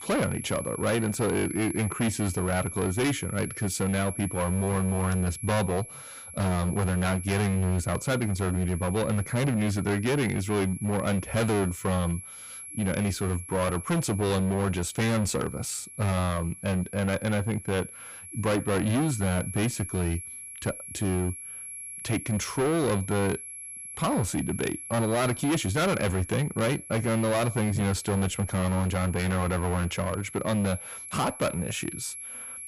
on each other, right? And so it, it increases the radicalization, right? Because so now people are more and more in this bubble um, where they're not getting news outside the conservative media bubble, and the kind of news that they're getting is really more untethered from you know any sort of broader principle and more just fan service. Um, and and I, and I think that Breitbart used that basically to to take control of the Policy debate on a lot of key issues, not on everything, right? Like on a lot of things, you know. Still, Mitch McConnell and John Boehner, or whatever, were in charge, but on the hot button issues,